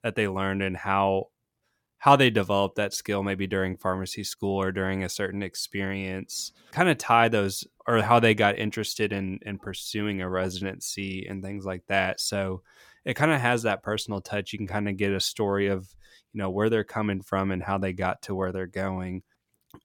that they learned and how how they developed that skill maybe during pharmacy school or during a certain experience. Kind of tie those or how they got interested in in pursuing a residency and things like that. So it kind of has that personal touch. You can kind of get a story of, you know, where they're coming from and how they got to where they're going